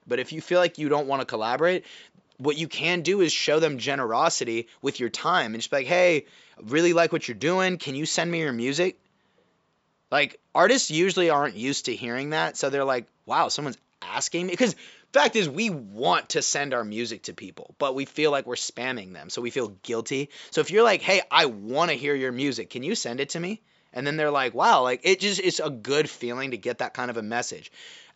but if you feel like you don't want to collaborate what you can do is show them generosity with your time and just be like hey really like what you're doing can you send me your music like artists usually aren't used to hearing that, so they're like, "Wow, someone's asking me." Because fact is, we want to send our music to people, but we feel like we're spamming them, so we feel guilty. So if you're like, "Hey, I want to hear your music, can you send it to me?" and then they're like, "Wow, like it just it's a good feeling to get that kind of a message."